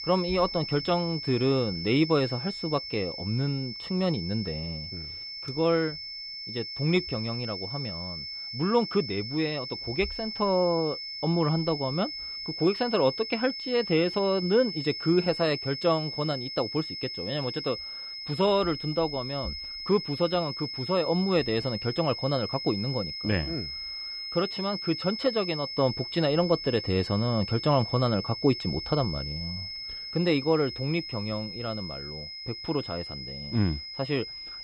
그럼 이 어떤 결정들은 네이버에서 할 수밖에 없는 측면이 있는데 그걸 이제 독립 경영이라고 하면 물론 그 내부에 어떤 고객센터 업무를 한다고 하면 그 고객센터를 어떻게 할지에 대해서는 이제 그 회사의 결정 권한이 있다고 볼수 있겠죠 왜냐면 어쨌든 부서를 둔다고 하면 그 부서장은 그 부서의 업무에 대해서는 결정할 권한을 갖고 있는 거니까. 그렇지만 그 전체적인 어떤 복지나 이런 것들에 대해서는 결정할 권한을 갖고 있지 못하단 말이에요. 근데 이거를 독립경영이라는 말로 100% 자회사인데, 음. 사실